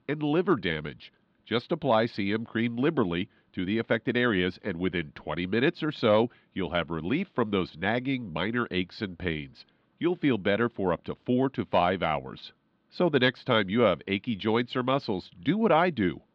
and liver damage? Just apply CM Cream liberally. To the affected areas, and within 20 minutes or so, you'll have relief from those nagging, minor aches and pains. You'll feel better for up to four to five hours. So, the next time you have achy joints or muscles, do what I do